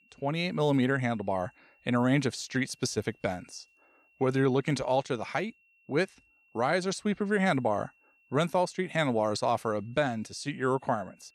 28mm handlebar in a range of street-specific bends whether you're looking to alter the height width rise or sweep of your handlebar renthal street handlebars offer a bend to suit your requirements